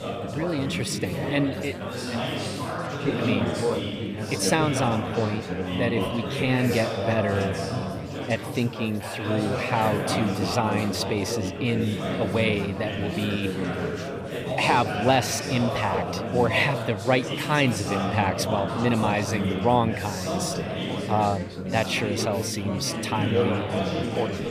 really interesting and it i mean it sounds on point that if we can get better at thinking through how to design spaces in a way that will be have less impact or have the right kinds of impacts while minimizing the wrong kinds, um, that sure as hell seems timely and important.